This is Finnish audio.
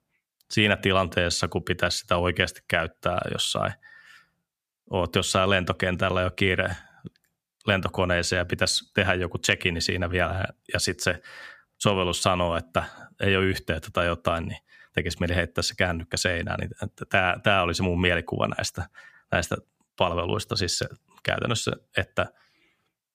siinä tilanteessa, kun pitäisi sitä oikeasti käyttää jossain, oot jossain lentokentällä jo kiire lentokoneeseen ja pitäisi tehdä joku checkin siinä vielä ja sitten se sovellus sanoo, että ei ole yhteyttä tai jotain, niin tekisi mieli heittää se kännykkä seinään. Niin, tämä, tämä oli se mun mielikuva näistä, näistä palveluista, siis se, Käytännössä että